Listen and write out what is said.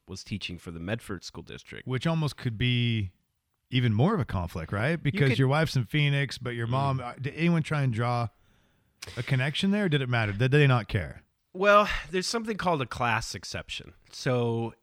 was teaching for the medford school district which almost could be even more of a conflict right because you could, your wife's in phoenix but your mm. mom did anyone try and draw a connection there or did it matter did they not care well, there's something called a class exception. So